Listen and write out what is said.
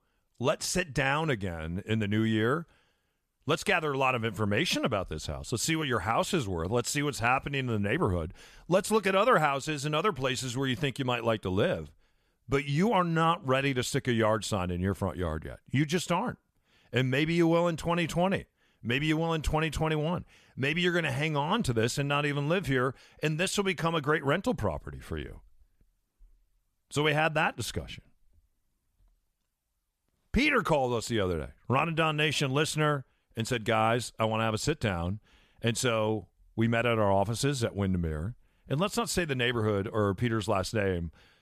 let's sit down again in the new year Let's gather a lot of information about this house. Let's see what your house is worth. Let's see what's happening in the neighborhood. Let's look at other houses and other places where you think you might like to live. But you are not ready to stick a yard sign in your front yard yet. You just aren't. And maybe you will in 2020. Maybe you will in 2021. Maybe you're going to hang on to this and not even live here. And this will become a great rental property for you. So we had that discussion. Peter called us the other day Ron and Don Nation listener. And said, guys, I want to have a sit down. And so we met at our offices at Windermere. And let's not say the neighborhood or Peter's last name,